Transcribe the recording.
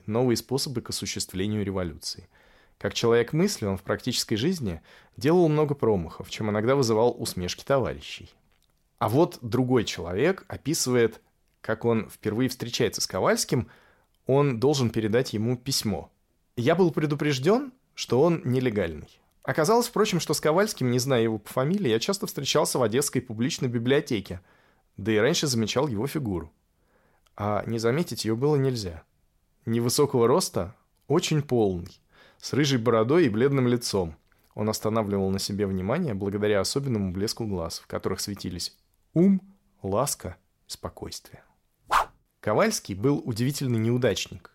новые способы к осуществлению революции. Как человек мысли, он в практической жизни делал много промахов, чем иногда вызывал усмешки товарищей. А вот другой человек описывает, как он впервые встречается с Ковальским, он должен передать ему письмо. «Я был предупрежден, что он нелегальный. Оказалось, впрочем, что с Ковальским, не зная его по фамилии, я часто встречался в Одесской публичной библиотеке, да и раньше замечал его фигуру. А не заметить ее было нельзя. Невысокого роста, очень полный, с рыжей бородой и бледным лицом. Он останавливал на себе внимание благодаря особенному блеску глаз, в которых светились ум, ласка, спокойствие. Ковальский был удивительный неудачник,